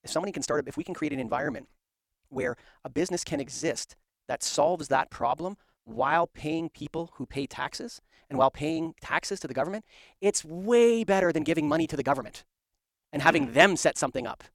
if somebody can start, a, if we can create an environment where a business can exist that solves that problem while paying people who pay taxes and while paying taxes to the government it's way better than giving money to the government and having mm-hmm. them set something up